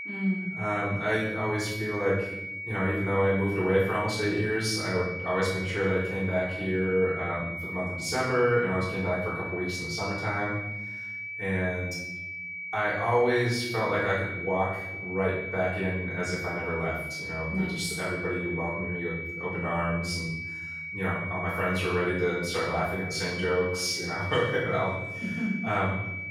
Mm. Um, I always feel like you know, even though I moved away for almost eight years, I would always make sure that I came back here um, for the month of December, and always came back for a couple weeks in the summertime, and. I always felt like I could walk right back in as if I never left, you know, nice. just everybody welcomed me with opened arms and, you know, all my friends were ready to start laughing at the same jokes, you know? and I'll. Mm-hmm. Um,